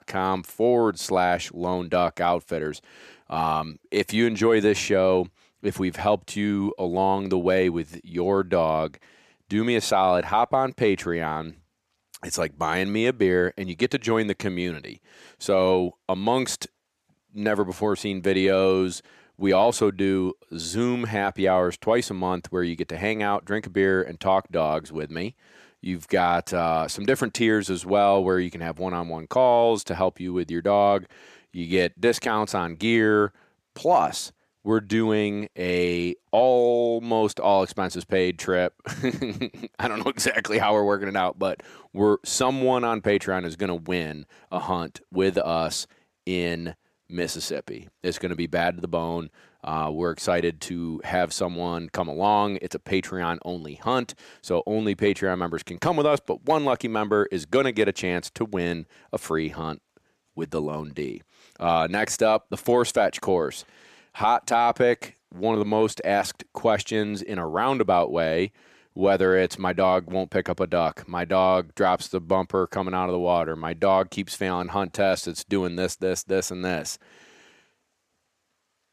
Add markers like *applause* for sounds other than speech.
forward slash Lone duck outfitters um, if you enjoy this show if we've helped you along the way with your dog do me a solid hop on patreon it's like buying me a beer and you get to join the community so amongst never before seen videos we also do zoom happy hours twice a month where you get to hang out drink a beer and talk dogs with me you've got uh, some different tiers as well where you can have one-on-one calls to help you with your dog you get discounts on gear plus we're doing a almost all expenses paid trip *laughs* i don't know exactly how we're working it out but we're someone on patreon is going to win a hunt with us in Mississippi. It's going to be bad to the bone. Uh, we're excited to have someone come along. It's a Patreon only hunt, so only Patreon members can come with us, but one lucky member is going to get a chance to win a free hunt with the Lone D. Uh, next up, the Force Fetch course. Hot topic, one of the most asked questions in a roundabout way. Whether it's my dog won't pick up a duck, my dog drops the bumper coming out of the water, my dog keeps failing hunt tests, it's doing this, this, this, and this.